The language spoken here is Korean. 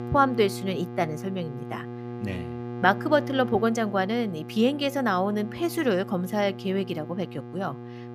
포함될 수는 있다는 설명입니다. 네. 마크 버틀러 보건장관은 비행기에서 나오는 폐수를 검사할 계획이라고 밝혔고요